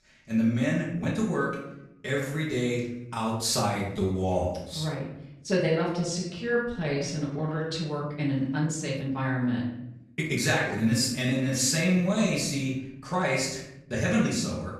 and the men went to work every day outside the walls. right. So they left a secure place in order to work in an unsafe environment. Exactly. And in the same way, see, Christ, the heavenly sower,